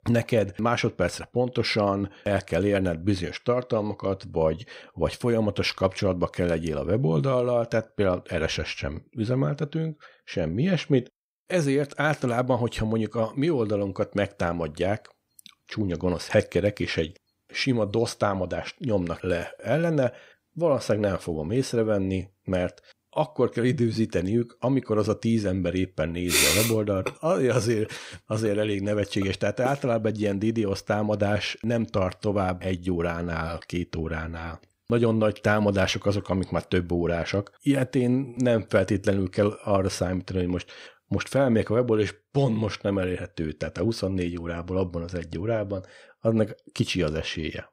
neked másodpercre pontosan el kell érned bizonyos tartalmakat, vagy, vagy folyamatos kapcsolatba kell legyél a weboldallal, tehát például RSS-t sem üzemeltetünk, semmi ilyesmit. Ezért általában, hogyha mondjuk a mi oldalonkat megtámadják, csúnya gonosz hekkerek és egy sima DOS támadást nyomnak le ellene, valószínűleg nem fogom észrevenni, mert akkor kell időzíteniük, amikor az a tíz ember éppen nézi a weboldalt, azért, azért elég nevetséges. Tehát általában egy ilyen DDoS támadás nem tart tovább egy óránál, két óránál. Nagyon nagy támadások azok, amik már több órásak. Ilyet én nem feltétlenül kell arra számítani, hogy most most felmérk a webból, és pont most nem elérhető. Tehát a 24 órából, abban az egy órában, aznak kicsi az esélye.